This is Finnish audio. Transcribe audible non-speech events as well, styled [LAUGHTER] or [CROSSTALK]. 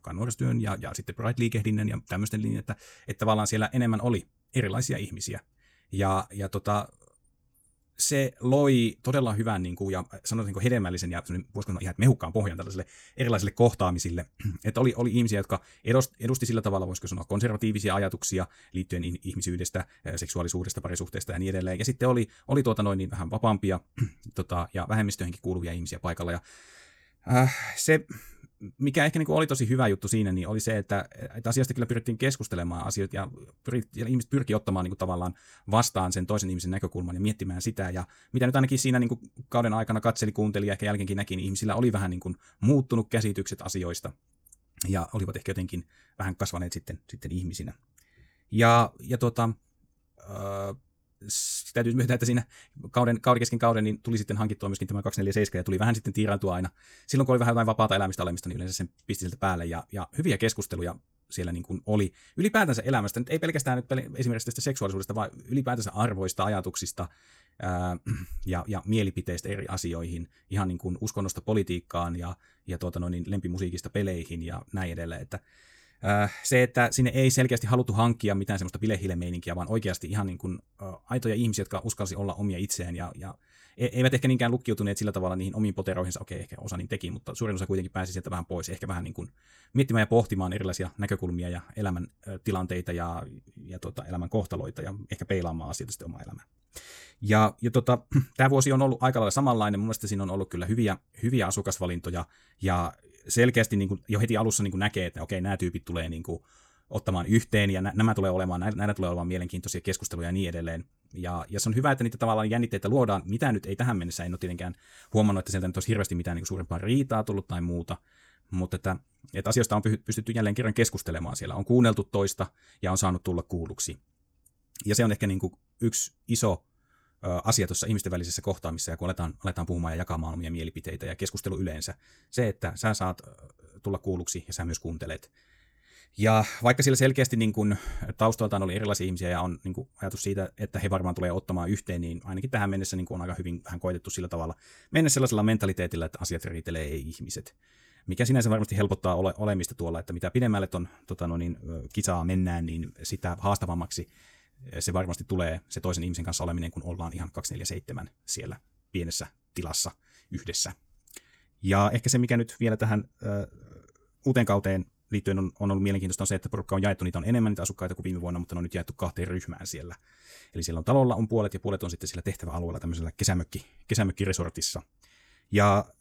nuorisotyön ja, ja sitten Bright league ja tämmöisten linjien, että, että tavallaan siellä enemmän oli erilaisia ihmisiä. Ja, ja tota, se loi todella hyvän niin kuin, ja sanotaanko niin hedelmällisen ja voisiko sanoa ihan mehukkaan pohjan tällaiselle erilaiselle kohtaamisille. [COUGHS] että oli, oli ihmisiä, jotka edusti sillä tavalla, voisiko sanoa, konservatiivisia ajatuksia liittyen ihmisyydestä, seksuaalisuudesta, parisuhteesta ja niin edelleen. Ja sitten oli, oli tuota noin niin vähän vapaampia ja, [COUGHS], ja vähemmistöjenkin kuuluvia ihmisiä paikalla. Ja, äh, se mikä ehkä niinku oli tosi hyvä juttu siinä, niin oli se, että, että asiasta kyllä pyrittiin keskustelemaan asioita ja, ja ihmiset pyrkivät ottamaan niinku tavallaan Vastaan sen toisen ihmisen näkökulman ja miettimään sitä. Ja mitä nyt ainakin siinä niin kuin kauden aikana katseli, kuunteli ja ehkä jälkeenkin näki, niin ihmisillä oli vähän niin kuin, muuttunut käsitykset asioista ja olivat ehkä jotenkin vähän kasvaneet sitten, sitten ihmisinä. Ja, ja tota, s- täytyy myöntää, että siinä kauden, kauden kesken kauden niin tuli sitten hankittua myöskin tämä 247 ja tuli vähän sitten tiirailtua aina. Silloin kun oli vähän jotain vapaata elämistä olemista, niin yleensä sen pisti sieltä päälle ja, ja hyviä keskusteluja siellä niin kuin oli. Ylipäätänsä elämästä nyt ei pelkästään nyt peli, esimerkiksi tästä seksuaalisuudesta, vaan ylipäätänsä arvoista, ajatuksista ää, ja, ja mielipiteistä eri asioihin, ihan niin kuin uskonnosta politiikkaan ja ja tuota noin niin lempimusiikista peleihin ja näin edelleen että äh, se että sinne ei selkeästi haluttu hankkia mitään semmoista bilehille vaan oikeasti ihan niin kuin äh, aitoja ihmisiä jotka uskalsi olla omia itseään ja, ja e- eivät ehkä niinkään lukkiutuneet sillä tavalla niihin omiin poteroihinsa, okei okay, ehkä osa niin teki mutta suurin osa kuitenkin pääsi sieltä vähän pois, ehkä vähän niin kuin miettimään ja pohtimaan erilaisia näkökulmia ja elämän tilanteita ja, ja tuota, elämän kohtaloita ja ehkä peilaamaan asioita sitten omaa elämään. Ja, ja tuota, tämä vuosi on ollut aika lailla samanlainen. Mielestäni siinä on ollut kyllä hyviä, hyviä asukasvalintoja ja selkeästi niin kuin jo heti alussa niin kuin näkee, että okei, nämä tyypit tulevat niin ottamaan yhteen ja nämä, nämä tulee olemaan. Näin, näin tulee olemaan mielenkiintoisia keskusteluja ja niin edelleen. Ja, ja se on hyvä, että niitä tavallaan jännitteitä luodaan. Mitä nyt ei tähän mennessä, en ole tietenkään huomannut, että sieltä nyt olisi hirveästi mitään suurempaa riitaa tullut tai muuta. Mutta että, että asioista on pystytty jälleen kerran keskustelemaan siellä. On kuunneltu toista ja on saanut tulla kuuluksi. Ja se on ehkä niin kuin yksi iso asia tuossa ihmisten välisessä kohtaamissa ja kun aletaan, aletaan, puhumaan ja jakamaan omia mielipiteitä ja keskustelu yleensä, se, että sä saat tulla kuulluksi ja sä myös kuuntelet. Ja vaikka siellä selkeästi niin taustoiltaan oli erilaisia ihmisiä ja on niin kun, ajatus siitä, että he varmaan tulee ottamaan yhteen, niin ainakin tähän mennessä niin on aika hyvin vähän koetettu sillä tavalla, Mennä sellaisella mentaliteetillä, että asiat riitelee ei ihmiset. Mikä sinänsä varmasti helpottaa ole, olemista tuolla, että mitä pidemmälle ton tota noin, kisaa mennään, niin sitä haastavammaksi se varmasti tulee se toisen ihmisen kanssa oleminen, kun ollaan ihan 247 siellä pienessä tilassa yhdessä. Ja ehkä se, mikä nyt vielä tähän uuteen kauteen liittyen on, on ollut mielenkiintoista on se, että porukka on jaettu, niitä on enemmän niitä asukkaita kuin viime vuonna, mutta ne on nyt jaettu kahteen ryhmään siellä. Eli siellä on talolla on puolet ja puolet on sitten siellä tehtäväalueella tämmöisellä kesämökki, kesämökkiresortissa. Ja